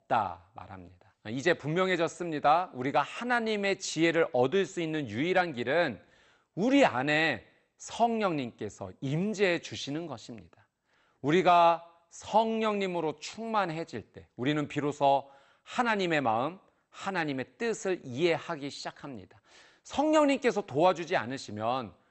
말합니다. 이제 분명해졌습니다. 우리가 하나님의 지혜를 얻을 수 있는 유일한 길은 우리 안에 성령님께서 임재해 주시는 것입니다. 우리가 성령님으로 충만해질 때 우리는 비로소 하나님의 마음, 하나님의 뜻을 이해하기 시작합니다. 성령님께서 도와주지 않으시면